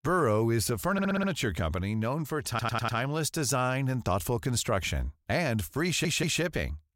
Burrow is a furniture company known for timeless design and thoughtful construction and free shipping,